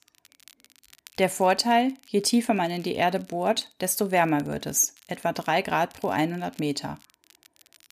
Der Vorteil, je tiefer man in die Erde bohrt, desto wärmer wird es. Etwa drei Grad pro 100 Meter.